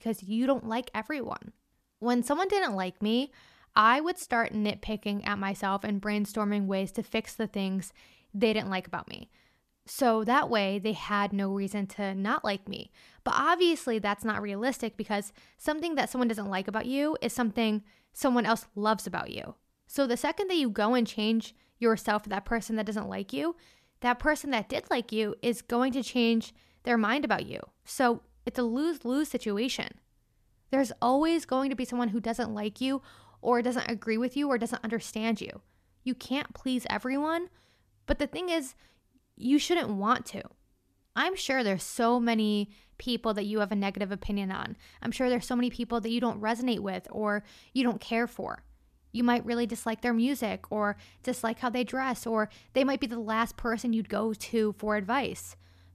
you don't like everyone. When someone didn't like me, I would start nitpicking at myself and brainstorming ways to fix the things they didn't like about me. So that way, they had no reason to not like me. But obviously, that's not realistic because something that someone doesn't like about you is something someone else loves about you. So the second that you go and change yourself for that person that doesn't like you, that person that did like you is going to change their mind about you. So it's a lose lose situation. There's always going to be someone who doesn't like you or doesn't agree with you or doesn't understand you. You can't please everyone. But the thing is, you shouldn't want to. I'm sure there's so many people that you have a negative opinion on. I'm sure there's so many people that you don't resonate with or you don't care for. You might really dislike their music or dislike how they dress, or they might be the last person you'd go to for advice.